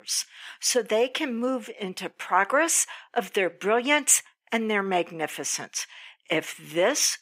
so they can move into progress of their brilliance and their magnificence. If this